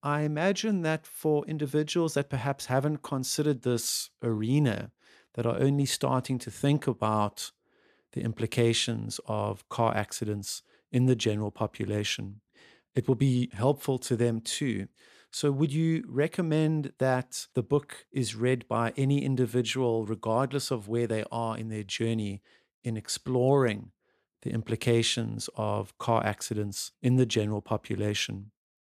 I imagine that for individuals that perhaps haven't considered this arena, that are only starting to think about the implications of car accidents in the general population, it will be helpful to them too. So, would you recommend that the book is read by any individual, regardless of where they are in their journey in exploring the implications of car accidents in the general population?